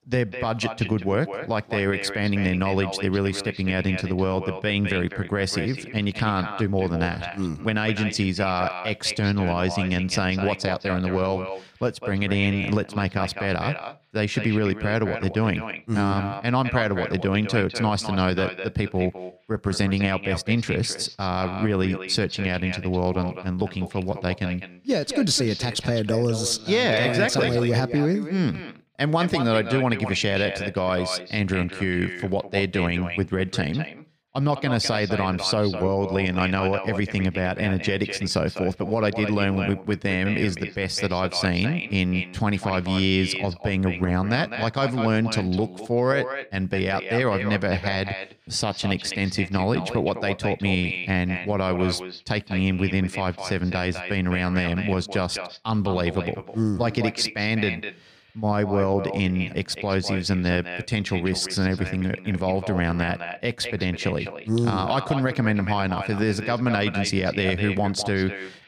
their budget to good work like they're expanding their knowledge they're really stepping out into the world they're being very progressive and you can't do more than that mm. when agencies are externalizing and saying what's out there in the world let's bring it in let's make us better they should be really proud of what they're doing mm. um, and i'm proud of what they're doing too it's nice to know that the people representing our best interests are really searching out into the world and, and looking for what they can yeah it's good to see a taxpayer dollars uh, yeah exactly somewhere you're happy with hmm and one thing that I do want to give a shout out to the guys, Andrew and Q, for what they're doing with Red Team. I'm not going to say that I'm so worldly and I know everything about energetics and so forth, but what I did learn with, with them is the best that I've seen in 25 years of being around that. Like, I've learned to look for it and be out there. I've never had such an extensive knowledge, but what they taught me and what I was taking in within five to seven days of being around them was just unbelievable. Mm. Like, it expanded. My world in explosives and the potential risks and everything involved around that exponentially. Mm. Uh, I couldn't recommend them high enough. If there's a government agency out there who wants to